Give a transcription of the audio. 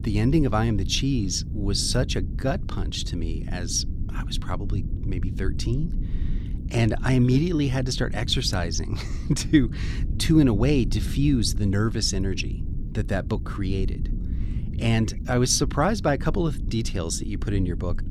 The ending of I Am the Cheese was such a gut punch to me as I was probably maybe 13 and I immediately had to start exercising to to in a way diffuse the nervous energy that that book created. And I was surprised by a couple of details that you put in your book